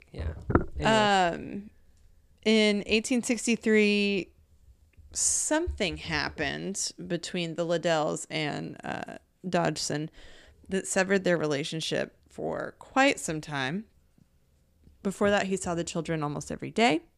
yeah. Anyway. Um, in 1863, something happened between the Liddells and uh, Dodgson that severed their relationship for quite some time. Before that, he saw the children almost every day.